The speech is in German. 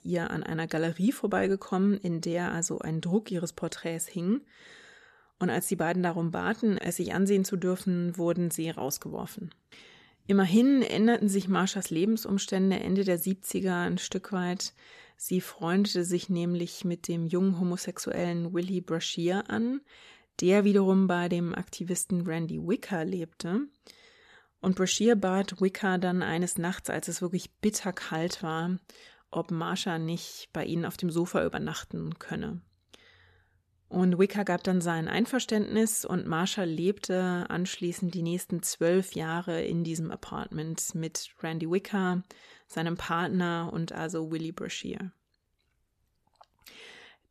ihr an einer Galerie vorbeigekommen, in der also ein Druck ihres Porträts hing. Und als die beiden darum baten, es sich ansehen zu dürfen, wurden sie rausgeworfen. Immerhin änderten sich Marshas Lebensumstände Ende der 70er ein Stück weit. Sie freundete sich nämlich mit dem jungen Homosexuellen Willie Braschier an, der wiederum bei dem Aktivisten Randy Wicker lebte. Und Braschier bat Wicker dann eines Nachts, als es wirklich bitter kalt war, ob Marsha nicht bei ihnen auf dem Sofa übernachten könne. Und Wicker gab dann sein Einverständnis und Marsha lebte anschließend die nächsten zwölf Jahre in diesem Apartment mit Randy Wicker, seinem Partner und also Willie Brashear.